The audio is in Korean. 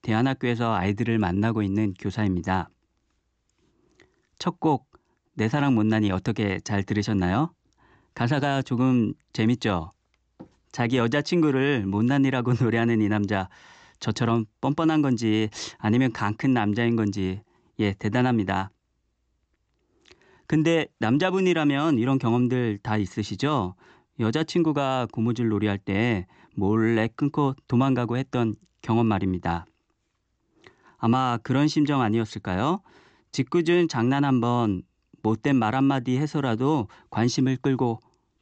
대한학교에서 아이들을 만나고 있는 교사입니다. 첫 곡, 내 사랑 못난이 어떻게 잘 들으셨나요? 가사가 조금 재밌죠? 자기 여자친구를 못난이라고 노래하는 이 남자. 저처럼 뻔뻔한 건지 아니면 강큰 남자인 건지. 예, 대단합니다. 근데 남자분이라면 이런 경험들 다 있으시죠? 여자친구가 고무줄 놀이할 때 몰래 끊고 도망가고 했던 경험 말입니다. 아마 그런 심정 아니었을까요? 짓궂은 장난 한번 못된 말 한마디 해서라도 관심을 끌고